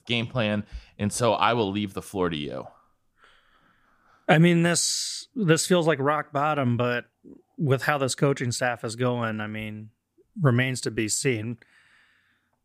game plan. And so, I will leave the floor to you. I mean this this feels like rock bottom. But with how this coaching staff is going, I mean, remains to be seen.